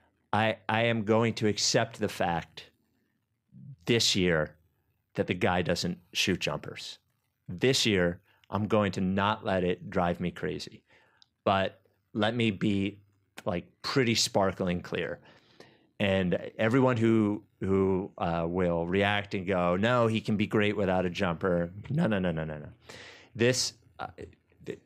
I I am going to accept the fact this year that the guy doesn't shoot jumpers. This year, I'm going to not let it drive me crazy. But let me be. Like pretty sparkling clear, and everyone who who uh, will react and go, no, he can be great without a jumper. No, no, no, no, no, no. This, uh,